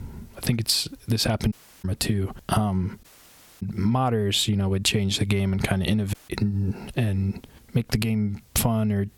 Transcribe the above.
I think it's this happened arma too um, and modders you know would change the game and kind of innovate and and make the game fun or